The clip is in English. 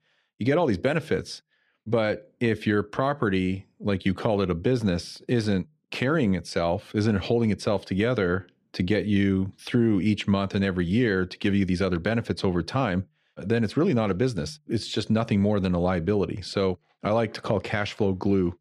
you get all these benefits but if your property like you called it a business isn't carrying itself isn't holding itself together to get you through each month and every year to give you these other benefits over time then it's really not a business it's just nothing more than a liability so i like to call cash flow glue